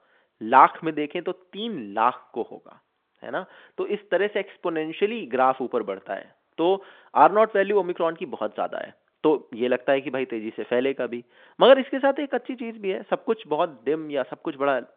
लाख में देखें तो तीन लाख को होगा है ना तो इस तरह से एक्सपोनेंशियली ग्राफ ऊपर बढ़ता है तो आर नॉट वैल्यू ओमिक्रॉन की बहुत ज़्यादा है तो ये लगता है कि भाई तेजी से फैलेगा भी मगर इसके साथ एक अच्छी चीज़ भी है सब कुछ बहुत डिम या सब कुछ बड़ा